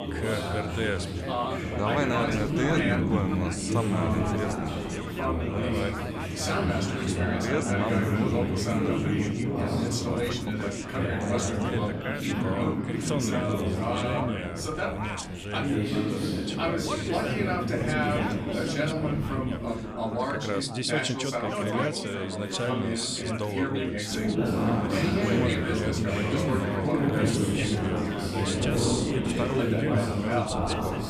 к РТС перейдем. Давай, наверное, РТС. Биткоин у нас самое интересное напоследок. Ну, давай. Да, давай. В нам нужен именно фьючерс, потому что нас так попросили. Здесь идея такая, что коррекционное здесь движение к волне снижения, которая началась 29-28 июня, это как раз... Здесь очень четкая корреляция изначально с доллара-рубль сейчас. Ну, там, может быть, не один в один, но корреляция очень серьезная. То есть угу. сейчас где-то вторую неделю формируется отскок,